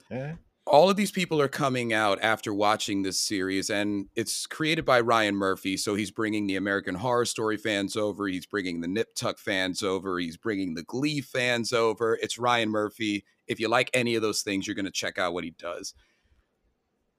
all of these people are coming out after watching this series, and it's created by Ryan Murphy. So he's bringing the American Horror Story fans over. He's bringing the Nip Tuck fans over. He's bringing the Glee fans over. It's Ryan Murphy. If you like any of those things, you're going to check out what he does.